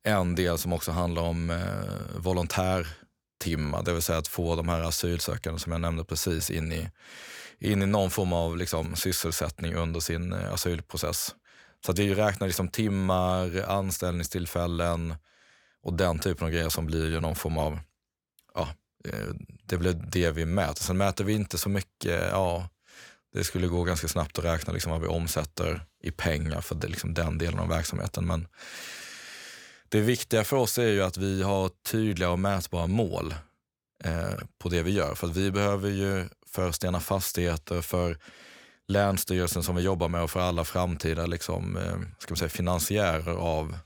en del som också handlar om volontärtimmar, det vill säga att få de här asylsökande som jag nämnde precis in i, in i någon form av liksom sysselsättning under sin asylprocess. Så att vi räknar liksom timmar, anställningstillfällen och den typen av grejer som blir ju någon form av... Ja, det blir det vi mäter. Sen mäter vi inte så mycket, ja, det skulle gå ganska snabbt att räkna liksom vad vi omsätter i pengar för det, liksom den delen av verksamheten, men det viktiga för oss är ju att vi har tydliga och mätbara mål eh, på det vi gör, för att vi behöver ju för Stena Fastigheter, för Länsstyrelsen som vi jobbar med och för alla framtida liksom, eh, finansiärer av,